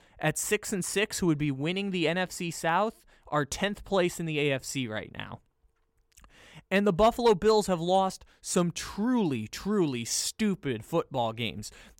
at 6 and 6 who would be winning the nfc south are 10th place in the afc right now and the Buffalo Bills have lost some truly, truly stupid football games.